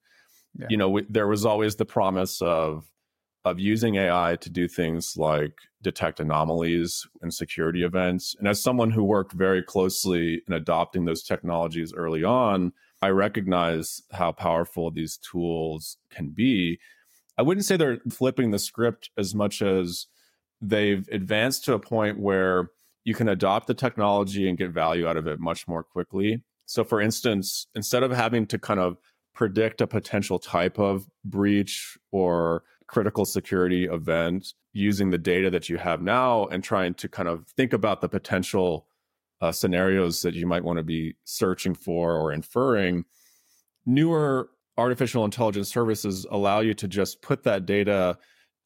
You know, we, there was always the promise of of using AI to do things like detect anomalies and security events. And as someone who worked very closely in adopting those technologies early on, I recognize how powerful these tools can be. I wouldn't say they're flipping the script as much as. They've advanced to a point where you can adopt the technology and get value out of it much more quickly. So, for instance, instead of having to kind of predict a potential type of breach or critical security event using the data that you have now and trying to kind of think about the potential uh, scenarios that you might want to be searching for or inferring, newer artificial intelligence services allow you to just put that data.